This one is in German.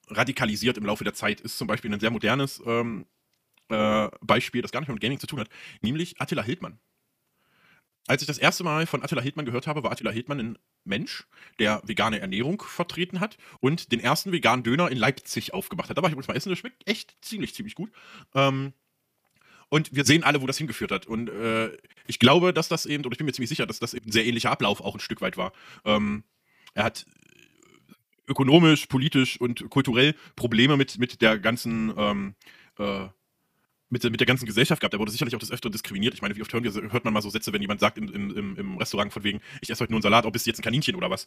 Radikalisiert im Laufe der Zeit ist zum Beispiel ein sehr modernes ähm, äh, Beispiel, das gar nicht mehr mit Gaming zu tun hat, nämlich Attila Hildmann. Als ich das erste Mal von Attila Hildmann gehört habe, war Attila Hildmann ein Mensch, der vegane Ernährung vertreten hat und den ersten veganen Döner in Leipzig aufgemacht hat. Da war ich übrigens mal essen, das schmeckt echt ziemlich, ziemlich gut. Ähm. Und wir sehen alle, wo das hingeführt hat. Und äh, ich glaube, dass das eben, oder ich bin mir ziemlich sicher, dass das eben ein sehr ähnlicher Ablauf auch ein Stück weit war. Ähm, er hat ökonomisch, politisch und kulturell Probleme mit, mit der ganzen... Ähm, äh, mit, mit der ganzen Gesellschaft gehabt er wurde sicherlich auch des Öfteren diskriminiert ich meine, wie oft hören wir hört man mal so Sätze wenn jemand sagt im, im, im Restaurant von wegen, ich esse heute nur einen Salat ob oh, bist du jetzt ein Kaninchen oder was